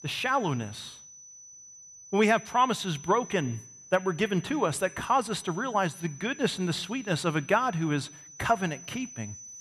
the shallowness, when we have promises broken that were given to us that cause us to realize the goodness and the sweetness of a God who is covenant keeping,